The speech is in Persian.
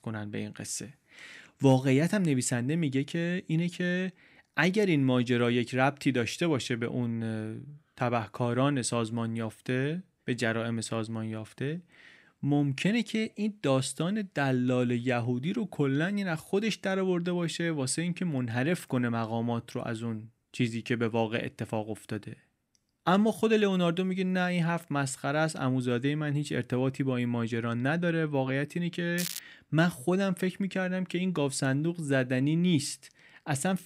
کنن به این قصه واقعیت هم نویسنده میگه که اینه که اگر این ماجرا یک ربطی داشته باشه به اون تبهکاران سازمان یافته به جرائم سازمان یافته، ممکنه که این داستان دلال یهودی رو کلا این خودش درآورده باشه واسه اینکه منحرف کنه مقامات رو از اون چیزی که به واقع اتفاق افتاده اما خود لئوناردو میگه نه این حرف مسخره است اموزاده من هیچ ارتباطی با این ماجرا نداره واقعیت اینه که من خودم فکر میکردم که این گاوصندوق زدنی نیست اصلا